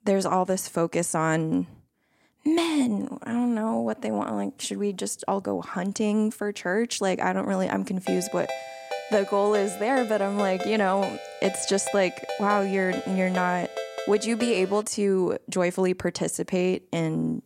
there's all this focus on men. I don't know what they want, like should we just all go hunting for church? like I don't really I'm confused what the goal is there, but I'm like, you know, it's just like, wow, you're you're not would you be able to joyfully participate in